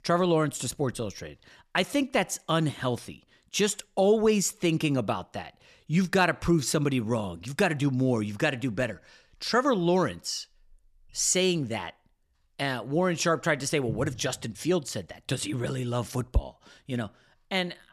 Trevor Lawrence to Sports Illustrated: "I think that's unhealthy. Just always thinking about that. You've got to prove somebody wrong. You've got to do more. You've got to do better." Trevor Lawrence saying that. Uh, Warren Sharp tried to say, "Well, what if Justin Fields said that? Does he really love football? You know?" And